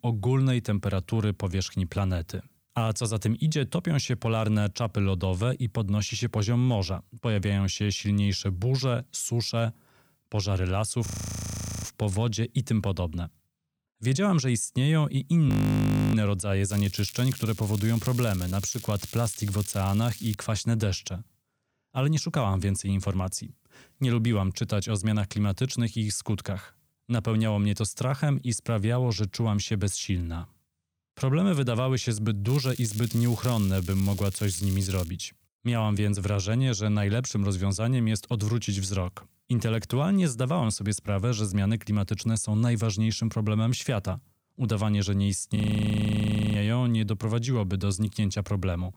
ogólnej temperatury powierzchni planety. A co za tym idzie, topią się polarne czapy lodowe i podnosi się poziom morza. Pojawiają się silniejsze burze, susze, pożary lasów, powodzie i tym podobne. Wiedziałam, że istnieją i inne rodzaje zanieczyszczeń, które powodują problemy, np. plastik w oceanach i kwaśne deszcze. Ale nie szukałam więcej informacji. Nie lubiłam czytać o zmianach klimatycznych i ich skutkach. Napełniało mnie to strachem i sprawiało, że czułam się bezsilna. Problemy wydawały się zbyt duże i zbyt nieuchronne, bym mogła coś z nimi zrobić. Miałam więc wrażenie, że najlepszym rozwiązaniem jest odwrócić wzrok. Intelektualnie zdawałam sobie sprawę, że zmiany klimatyczne są najważniejszym problemem świata. Udawanie, że nie istnieją, nie doprowadziłoby do zniknięcia problemu,